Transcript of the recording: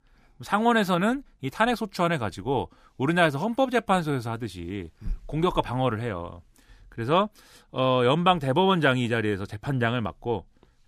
상원에서는 이 탄핵 소추안을 가지고 우리나라에서 헌법재판소에서 하듯이 공격과 방어를 해요. 그래서, 어, 연방대법원장이 이 자리에서 재판장을 맡고,